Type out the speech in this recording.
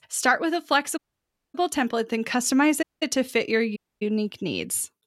Start with a flexible template, then customize it to fit your unique needs.